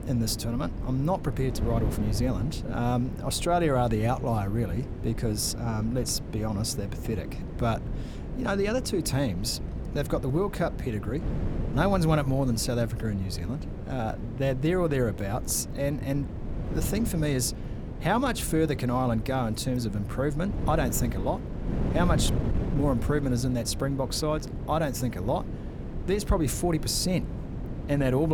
In this tournament, I'm not prepared to write off New Zealand. Um, Australia are the outlier, really, because um, let's be honest, they're pathetic. But you know, the other two teams—they've got the World Cup pedigree. No one's won it more than South Africa and New Zealand. Uh, they're there or thereabouts. And and the thing for me is, how much further can Ireland go in terms of improvement? I don't think a lot. How much more improvement is in that Springbok sides I don't think a lot. There's probably 40 percent. And that all